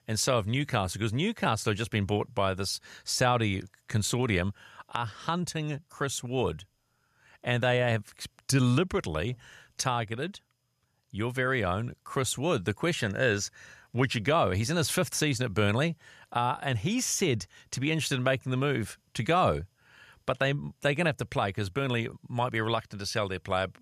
and so have newcastle because newcastle have just been bought by this saudi consortium are hunting chris wood and they have deliberately targeted your very own Chris Wood. The question is, would you go? He's in his fifth season at Burnley uh, and he's said to be interested in making the move to go. But they, they're going to have to play because Burnley might be reluctant to sell their player